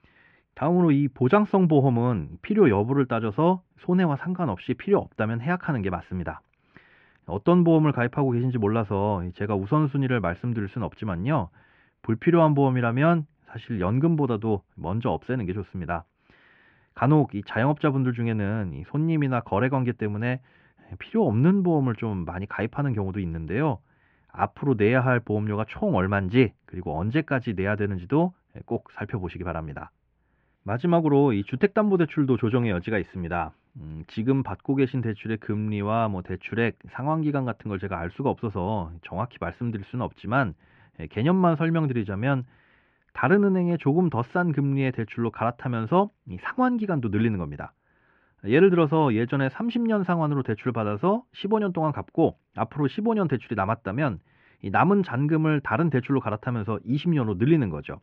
다음으로 이 보장성 보험은 필요 여부를 따져서 손해와 상관없이 필요 없다면 해약하는 게 맞습니다. 어떤 보험을 가입하고 계신지 몰라서 제가 우선순위를 말씀드릴 수는 없지만요, 불필요한 보험이라면 사실 연금보다도 먼저 없애는 게 좋습니다. 간혹 이 자영업자 분들 중에는 손님이나 거래 관계 때문에 필요 없는 보험을 좀 많이 가입하는 경우도 있는데요, 앞으로 내야 할 보험료가 총 얼마인지 그리고 언제까지 내야 되는지도 꼭 살펴보시기 바랍니다. 마지막으로 이 주택담보대출도 조정의 여지가 있습니다. 음, 지금 받고 계신 대출의 금리와 뭐 대출액, 상환 기간 같은 걸 제가 알 수가 없어서 정확히 말씀드릴 수는 없지만 예, 개념만 설명드리자면 다른 은행의 조금 더싼 금리의 대출로 갈아타면서 상환 기간도 늘리는 겁니다. 예를 들어서 예전에 30년 상환으로 대출 받아서 15년 동안 갚고 앞으로 15년 대출이 남았다면 이 남은 잔금을 다른 대출로 갈아타면서 20년으로 늘리는 거죠.